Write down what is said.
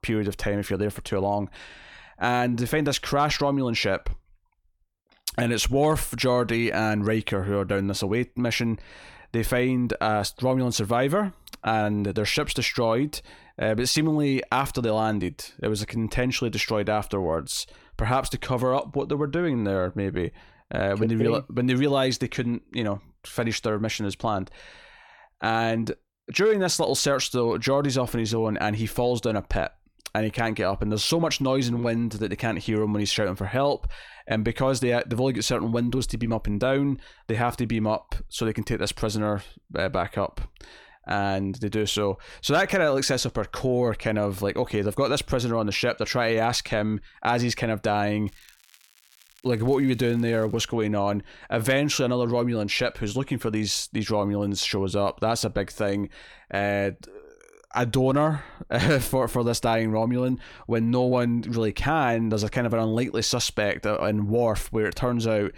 period of time if you're there for too long, and they find this crashed Romulan ship. And it's Worf, Jordi, and Riker who are down this away mission. They find a Romulan survivor, and their ship's destroyed. Uh, but seemingly after they landed, it was intentionally destroyed afterwards, perhaps to cover up what they were doing there. Maybe uh, when they re- when they realised they couldn't, you know, finish their mission as planned, and. During this little search, though, Jordy's off on his own and he falls down a pit and he can't get up. And there's so much noise and wind that they can't hear him when he's shouting for help. And because they, they've only got certain windows to beam up and down, they have to beam up so they can take this prisoner back up. And they do so. So that kind of sets up her core kind of like, okay, they've got this prisoner on the ship, they're trying to ask him as he's kind of dying. Like what were you doing there? What's going on? Eventually, another Romulan ship, who's looking for these these Romulans, shows up. That's a big thing. Uh, a donor for for this dying Romulan, when no one really can. There's a kind of an unlikely suspect in Wharf where it turns out